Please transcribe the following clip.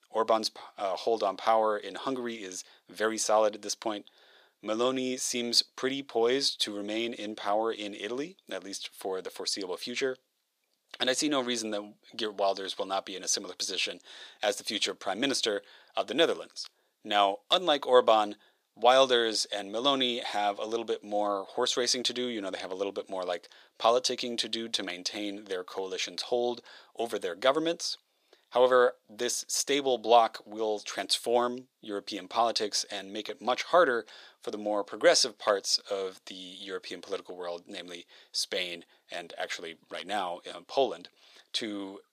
orban's uh, hold on power in hungary is very solid at this point. maloney seems pretty poised to remain in power in italy, at least for the foreseeable future. And I see no reason that Geert Wilders will not be in a similar position as the future prime minister of the Netherlands. Now, unlike Orban, Wilders and Maloney have a little bit more horse racing to do. You know, they have a little bit more like politicking to do to maintain their coalition's hold over their governments. However, this stable bloc will transform European politics and make it much harder for the more progressive parts of the European political world, namely Spain and actually right now Poland, to